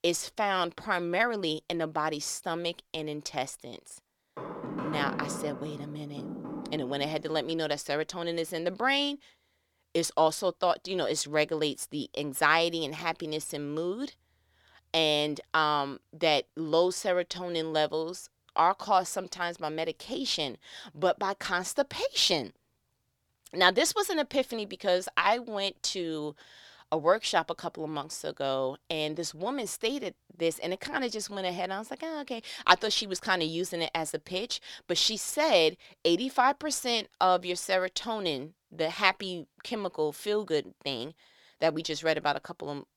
is found primarily in the body's stomach and intestines. Now I said, wait a minute, and it went ahead to let me know that serotonin is in the brain. It's also thought, you know, it regulates the anxiety and happiness and mood, and um, that low serotonin levels. Are caused sometimes by medication, but by constipation. Now, this was an epiphany because I went to a workshop a couple of months ago and this woman stated this and it kind of just went ahead. I was like, oh, okay. I thought she was kind of using it as a pitch, but she said 85% of your serotonin, the happy chemical feel good thing that we just read about a couple of